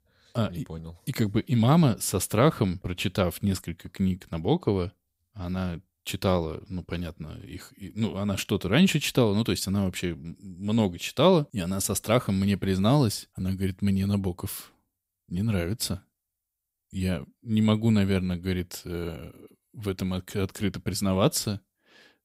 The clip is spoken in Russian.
да а, не и, понял. и как бы и мама со страхом, прочитав несколько книг Набокова, она читала, ну понятно, их, и, ну она что-то раньше читала, ну то есть она вообще много читала, и она со страхом мне призналась, она говорит, мне Набоков не нравится, я не могу, наверное, говорит, в этом открыто признаваться